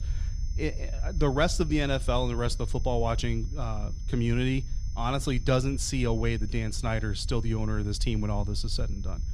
it, the rest of the nfl and the rest of the football watching uh, community honestly doesn't see a way that dan snyder is still the owner of this team when all this is said and done